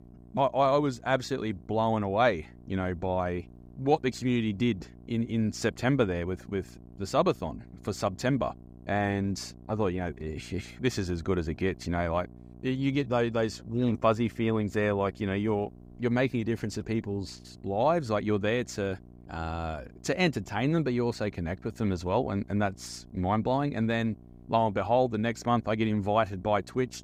the, I, I was absolutely blown away, you know, by what the community did in, in September there with with the subathon for September. And I thought, you know, this is as good as it gets. You know, like you get those really fuzzy feelings there, like you know you're you're making a difference to people's lives. Like you're there to uh, to entertain them, but you also connect with them as well, and and that's mind blowing. And then Lo and behold, the next month I get invited by Twitch